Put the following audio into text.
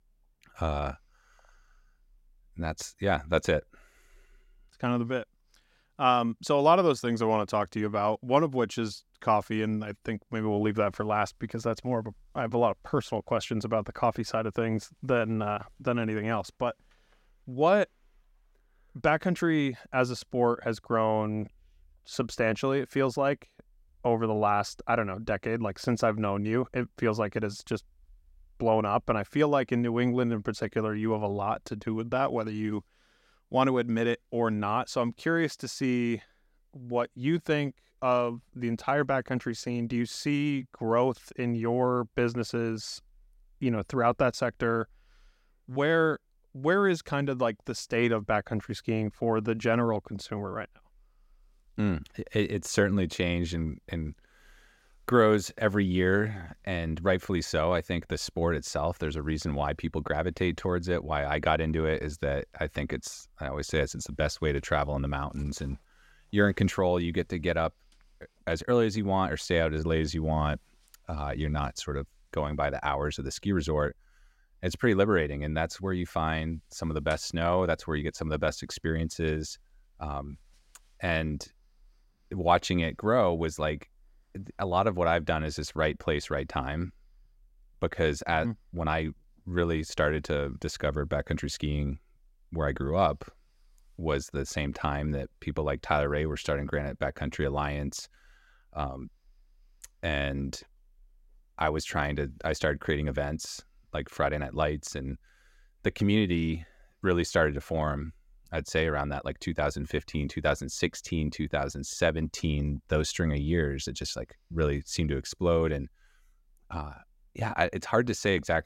and that's yeah, that's it. It's kind of the bit. Um, so a lot of those things I want to talk to you about, one of which is coffee, and I think maybe we'll leave that for last because that's more of a I have a lot of personal questions about the coffee side of things than uh than anything else. But what backcountry as a sport has grown substantially, it feels like over the last, I don't know, decade like since I've known you, it feels like it has just blown up and I feel like in New England in particular you have a lot to do with that whether you want to admit it or not. So I'm curious to see what you think of the entire backcountry scene. Do you see growth in your businesses, you know, throughout that sector? Where where is kind of like the state of backcountry skiing for the general consumer right now? Mm. It it's certainly changed and, and grows every year, and rightfully so. I think the sport itself there's a reason why people gravitate towards it. Why I got into it is that I think it's. I always say this, it's the best way to travel in the mountains. And you're in control. You get to get up as early as you want or stay out as late as you want. Uh, you're not sort of going by the hours of the ski resort. It's pretty liberating, and that's where you find some of the best snow. That's where you get some of the best experiences, um, and Watching it grow was like a lot of what I've done is this right place, right time. Because at, mm-hmm. when I really started to discover backcountry skiing, where I grew up, was the same time that people like Tyler Ray were starting Granite Backcountry Alliance. Um, and I was trying to, I started creating events like Friday Night Lights, and the community really started to form. I'd say around that, like 2015, 2016, 2017, those string of years, it just like really seemed to explode. And uh yeah, I, it's hard to say